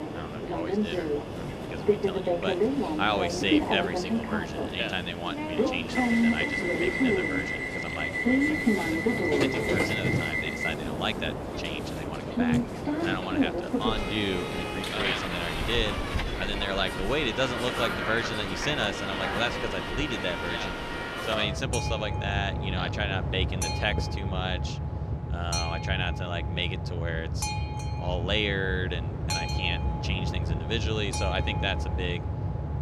I don't know if you always did or, or because of me telling you, but I always save every single version. And yeah. anytime they want me to change something, then I just make another version because I'm yeah. like. That fifty percent of the time, they decide they don't like that change and they want to go back. And I don't want to have to undo and then recreate oh, yeah. something I already did. And then they're like, "Well, wait, it doesn't look like the version that you sent us." And I'm like, "Well, that's because I deleted that version." Yeah. So I mean, simple stuff like that. You know, yeah. I try not to bake in the text too much. Uh, I try not to like make it to where it's all layered and and I can't change things individually. So I think that's a big